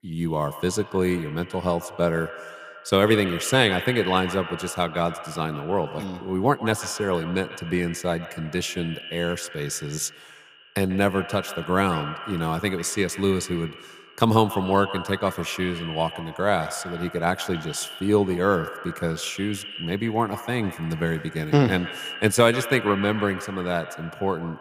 you are physically, your mental health's better. So, everything you're saying, I think it lines up with just how God's designed the world. Like, Mm. we weren't necessarily meant to be inside conditioned air spaces and never touch the ground. You know, I think it was C.S. Lewis who would. Come home from work and take off his shoes and walk in the grass, so that he could actually just feel the earth. Because shoes maybe weren't a thing from the very beginning, mm. and and so I just think remembering some of that's important.